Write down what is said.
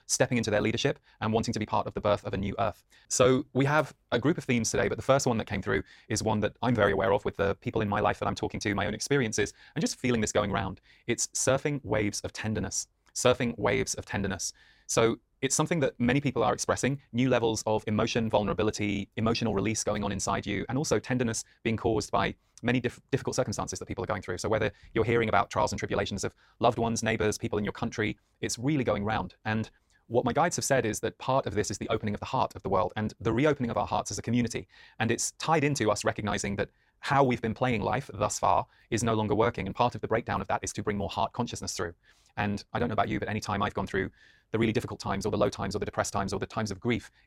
stepping into their leadership. And wanting to be part of the birth of a new earth. So, we have a group of themes today, but the first one that came through is one that I'm very aware of with the people in my life that I'm talking to, my own experiences, and just feeling this going round. It's surfing waves of tenderness, surfing waves of tenderness. So, it's something that many people are expressing new levels of emotion vulnerability emotional release going on inside you and also tenderness being caused by many dif- difficult circumstances that people are going through so whether you're hearing about trials and tribulations of loved ones neighbors people in your country it's really going round and what my guides have said is that part of this is the opening of the heart of the world and the reopening of our hearts as a community. and it's tied into us recognizing that how we've been playing life thus far is no longer working. and part of the breakdown of that is to bring more heart consciousness through. and i don't know about you, but any time i've gone through the really difficult times or the low times or the depressed times or the times of grief,